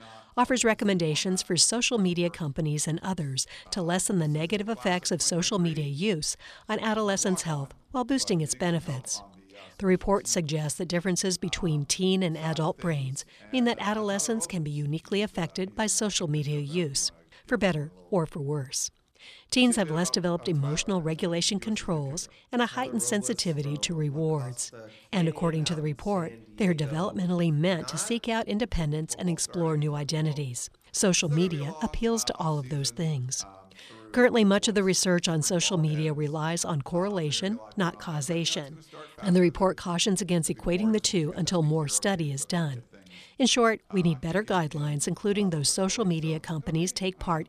offers recommendations for social media companies and others to lessen the negative effects of social media use on adolescents' health while boosting its benefits. The report suggests that differences between teen and adult brains mean that adolescents can be uniquely affected by social media use, for better or for worse. Teens have less developed emotional regulation controls and a heightened sensitivity to rewards. And according to the report, they are developmentally meant to seek out independence and explore new identities. Social media appeals to all of those things. Currently, much of the research on social media relies on correlation, not causation, and the report cautions against equating the two until more study is done. In short, we need better guidelines, including those social media companies take part